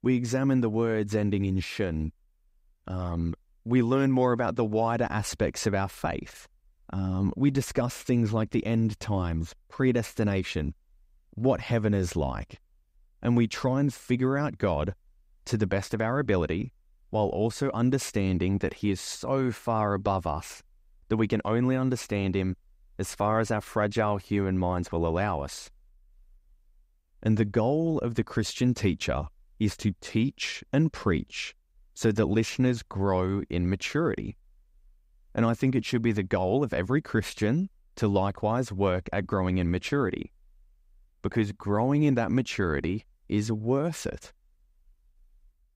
We examine the words ending in shun. Um, we learn more about the wider aspects of our faith. We discuss things like the end times, predestination, what heaven is like. And we try and figure out God to the best of our ability while also understanding that He is so far above us that we can only understand Him as far as our fragile human minds will allow us. And the goal of the Christian teacher is to teach and preach so that listeners grow in maturity. And I think it should be the goal of every Christian to likewise work at growing in maturity. Because growing in that maturity is worth it.